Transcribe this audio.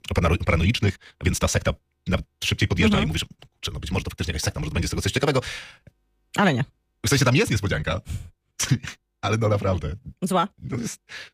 Paranoicznych, więc ta sekta nawet szybciej podjeżdża mhm. i mówisz, że no być może to faktycznie jakaś sekta, może to będzie z tego coś ciekawego. Ale nie. W sensie tam jest niespodzianka, ale no naprawdę. Zła. To